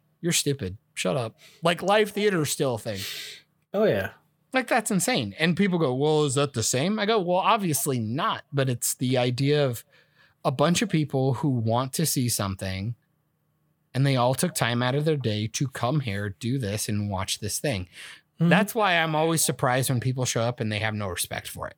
You're stupid. Shut up. Like live theater still thing. Oh yeah. Like that's insane. And people go, Well, is that the same? I go, Well, obviously not, but it's the idea of a bunch of people who want to see something and they all took time out of their day to come here, do this and watch this thing. Mm-hmm. That's why I'm always surprised when people show up and they have no respect for it.